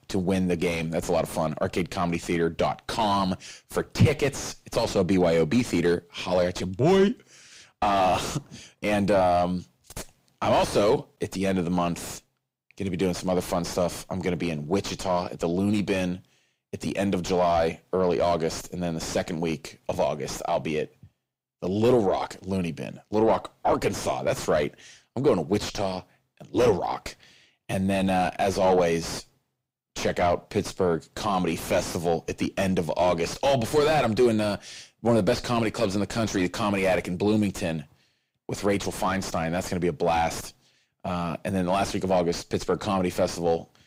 to win the game. That's a lot of fun. Arcade Comedy Theater.com for tickets. It's also a BYOB theater. Holler at you, boy. Uh, and um, I'm also at the end of the month going to be doing some other fun stuff. I'm going to be in Wichita at the Looney Bin at the end of July, early August. And then the second week of August, I'll be at the Little Rock Looney Bin, Little Rock, Arkansas. That's right. I'm going to Wichita and Little Rock. And then uh, as always, Check out Pittsburgh Comedy Festival at the end of August. Oh, before that, I'm doing uh, one of the best comedy clubs in the country, the Comedy Attic in Bloomington with Rachel Feinstein. That's going to be a blast. Uh, and then the last week of August, Pittsburgh Comedy Festival,